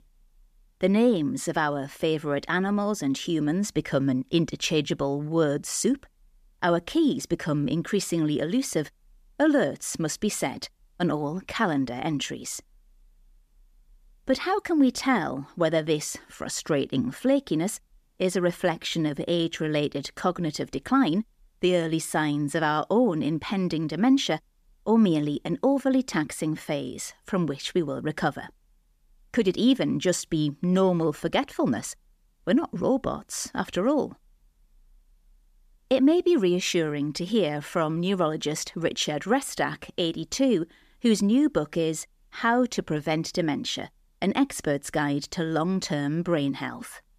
The names of our favourite animals and humans become an interchangeable word soup, our keys become increasingly elusive, alerts must be set on all calendar entries. But how can we tell whether this frustrating flakiness? is a reflection of age-related cognitive decline, the early signs of our own impending dementia, or merely an overly taxing phase from which we will recover. Could it even just be normal forgetfulness? We're not robots, after all. It may be reassuring to hear from neurologist Richard Restack, 82, whose new book is How to Prevent Dementia: An Expert's Guide to Long-Term Brain Health.